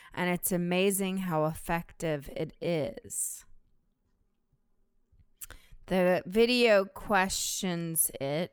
and it's amazing how effective it is. The video questions it,